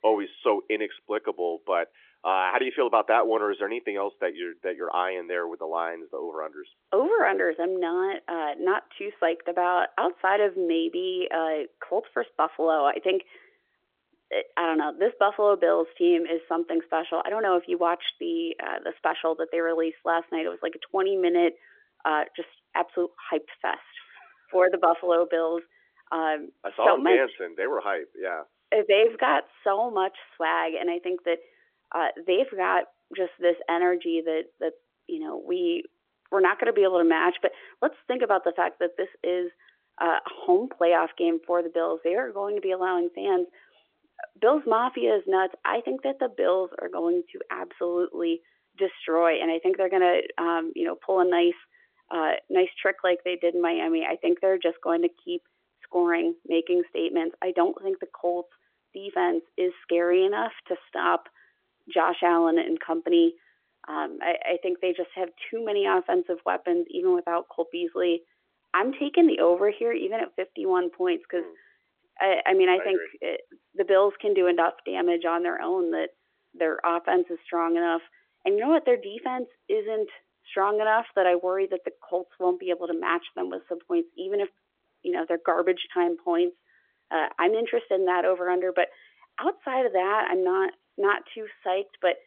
always so inexplicable, but. Uh, how do you feel about that one, or is there anything else that you're that you're eyeing there with the lines, the over unders? Over unders, I'm not uh, not too psyched about. Outside of maybe uh Colts versus Buffalo, I think I don't know. This Buffalo Bills team is something special. I don't know if you watched the uh, the special that they released last night. It was like a 20 minute uh just absolute hype fest for the Buffalo Bills. Um, I saw so them much, dancing. They were hype. Yeah, they've got so much swag, and I think that. Uh, they've got just this energy that, that you know we we're not going to be able to match. But let's think about the fact that this is a home playoff game for the Bills. They are going to be allowing fans. Bills Mafia is nuts. I think that the Bills are going to absolutely destroy, and I think they're going to um, you know pull a nice uh, nice trick like they did in Miami. I think they're just going to keep scoring, making statements. I don't think the Colts defense is scary enough to stop. Josh Allen and company. Um, I, I think they just have too many offensive weapons, even without Colt Beasley. I'm taking the over here, even at 51 points, because mm. I, I mean, I, I think it, the Bills can do enough damage on their own that their offense is strong enough. And you know what? Their defense isn't strong enough that I worry that the Colts won't be able to match them with some points, even if, you know, they're garbage time points. Uh, I'm interested in that over under. But outside of that, I'm not. Not too psyched, but